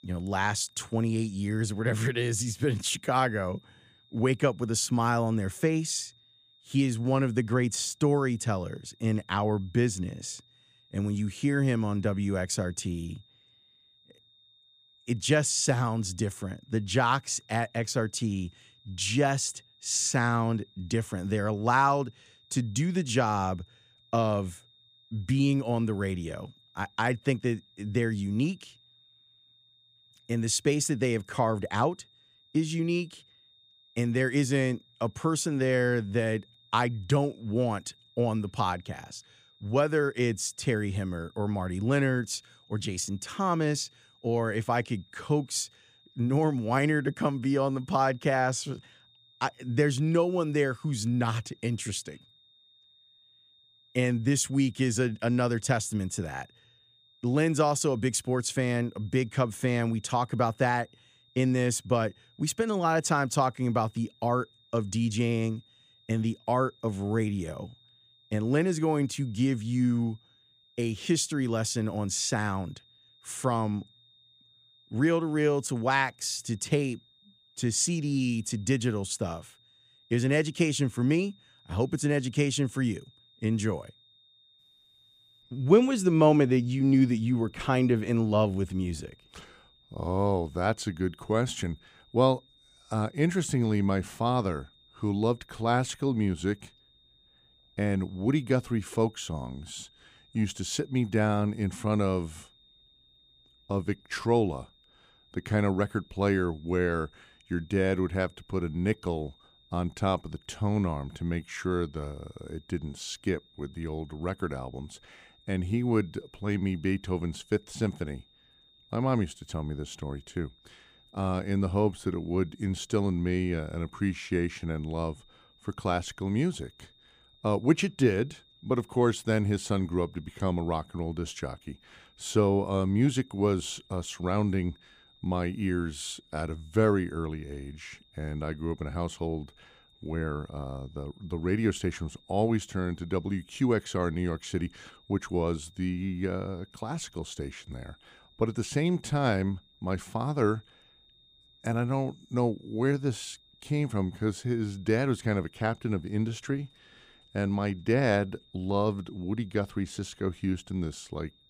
you know last 28 years or whatever it is he's been in chicago wake up with a smile on their face he is one of the great storytellers in our business and when you hear him on WXRT, it just sounds different. The jocks at XRT just sound different. They're allowed to do the job of being on the radio. I, I think that they're unique, and the space that they have carved out is unique. And there isn't a person there that I don't want on the podcast. Whether it's Terry Himmer or Marty Leonards or Jason Thomas, or if I could coax Norm Weiner to come be on the podcast, I, there's no one there who's not interesting. And this week is a, another testament to that. Lynn's also a big sports fan, a big Cub fan. We talk about that in this, but we spend a lot of time talking about the art of DJing and the art of radio. And Lynn is going to give you a history lesson on sound from reel to reel to wax to tape to CD to digital stuff. It was an education for me. I hope it's an education for you. Enjoy. When was the moment that you knew that you were kind of in love with music? Oh, that's a good question. Well, uh, interestingly, my father, who loved classical music, and Woody Guthrie Folk Songs used to sit me down in front of a Victrola, the kind of record player where your dad would have to put a nickel on top of the tone arm to make sure the, it didn't skip with the old record albums. And he would play me Beethoven's Fifth Symphony. My mom used to tell me this story too, uh, in the hopes that it would instill in me uh, an appreciation and love for classical music. Uh, which it did, but of course, then his son grew up to become a rock and roll disc jockey. So uh, music was uh, surrounding my ears at a very early age, and I grew up in a household where uh, the the radio station was always turned to WQXR in New York City, which was the uh, classical station there. But at the same time, my father and I don't know where this came from because his dad was kind of a captain of industry and my dad loved woody guthrie cisco houston this like